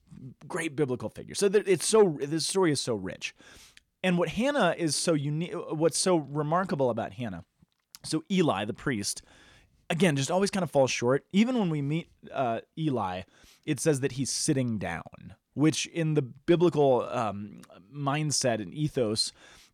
great biblical figure. So it's so this story is so rich. And what Hannah is so unique what's so remarkable about Hannah, so Eli the priest, again just always kind of falls short even when we meet uh, Eli, it says that he's sitting down which in the biblical um, mindset and ethos